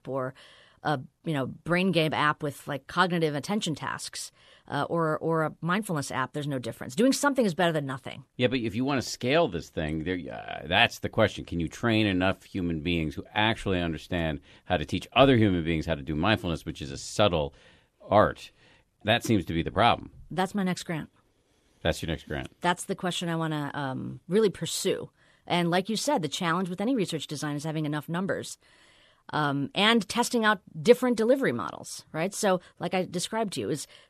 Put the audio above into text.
or a you know brain game app with like cognitive attention tasks. Uh, or or a mindfulness app. There's no difference. Doing something is better than nothing. Yeah, but if you want to scale this thing, there, uh, that's the question. Can you train enough human beings who actually understand how to teach other human beings how to do mindfulness, which is a subtle art? That seems to be the problem. That's my next grant. That's your next grant. That's the question I want to um, really pursue. And like you said, the challenge with any research design is having enough numbers. Um, and testing out different delivery models right so like i described to you is